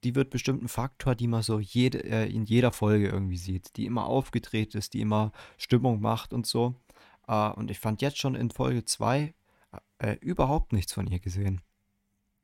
die wird bestimmt ein Faktor, die man so jede, äh, in jeder Folge irgendwie sieht, die immer aufgedreht ist, die immer Stimmung macht und so. Äh, und ich fand jetzt schon in Folge 2 äh, überhaupt nichts von ihr gesehen.